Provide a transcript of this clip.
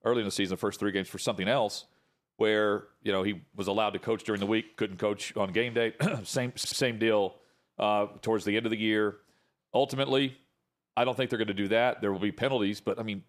early in the season the first three games for something else where you know he was allowed to coach during the week couldn't coach on game day same same deal uh, towards the end of the year ultimately i don't think they're going to do that there will be penalties but i mean